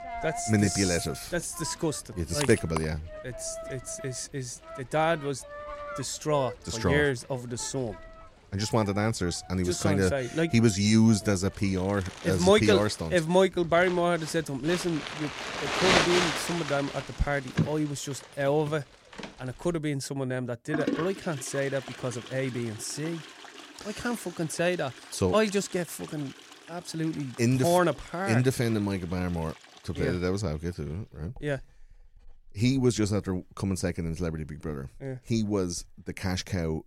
that's manipulative. Dis- that's disgusting. Yeah, it's despicable. Like, yeah, it's, it's it's it's the dad was distraught for years over the song. I just wanted answers and he just was kinda say, like, he was used as a PR as Michael, a PR stunt. If Michael Barrymore had said to him, Listen, you there could have been some of them at the party, I oh, was just over, it, and it could have been some of them that did it. But I can't say that because of A, B, and C. I can't fucking say that. So I just get fucking absolutely in torn def- apart. In defending Michael Barrymore to play that was okay to it, right? Yeah. He was just after coming second in Celebrity Big Brother. Yeah. He was the cash cow